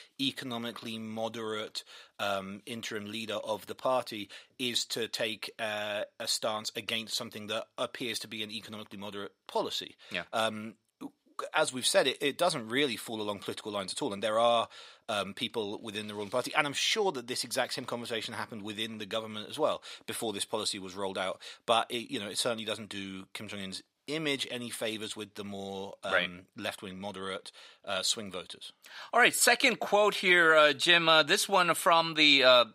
economically moderate um, interim leader of the party is to take uh, a stance against something that appears to be an economically moderate policy. Yeah. Um, as we've said, it it doesn't really fall along political lines at all, and there are. Um, people within the ruling party, and I'm sure that this exact same conversation happened within the government as well before this policy was rolled out. But it, you know, it certainly doesn't do Kim Jong Un's image any favors with the more um, right. left wing, moderate uh, swing voters. All right, second quote here, uh, Jim. Uh, this one from the,